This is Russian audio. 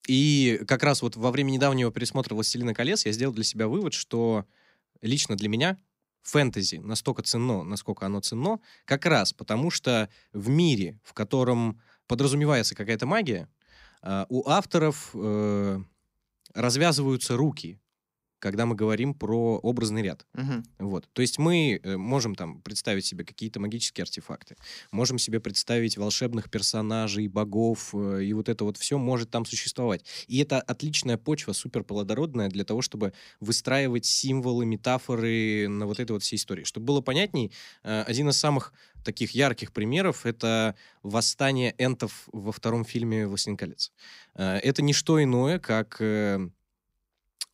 И как раз вот во время недавнего пересмотра «Властелина колес» я сделал для себя вывод, что лично для меня фэнтези настолько ценно, насколько оно ценно, как раз потому что в мире, в котором подразумевается какая-то магия, у авторов развязываются руки когда мы говорим про образный ряд. Uh-huh. Вот. То есть мы можем там представить себе какие-то магические артефакты, можем себе представить волшебных персонажей, богов, и вот это вот все может там существовать. И это отличная почва, супер для того, чтобы выстраивать символы, метафоры на вот этой вот всей истории. Чтобы было понятней, один из самых таких ярких примеров — это восстание энтов во втором фильме «Властин колец». Это не что иное, как